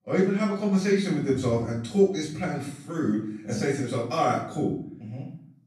or even have a conversation with themselves and talk this plan through yeah. and say to themselves, all right, cool. Mm-hmm.